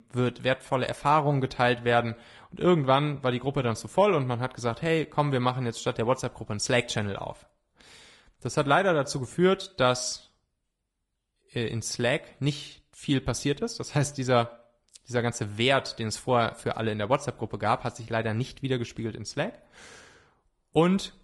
wird, wertvolle Erfahrungen geteilt werden. Und irgendwann war die Gruppe dann zu voll und man hat gesagt, hey, komm, wir machen jetzt statt der WhatsApp-Gruppe einen Slack-Channel auf. Das hat leider dazu geführt, dass in Slack nicht viel passiert ist. Das heißt, dieser, dieser ganze Wert, den es vorher für alle in der WhatsApp-Gruppe gab, hat sich leider nicht wiedergespiegelt in Slack. Und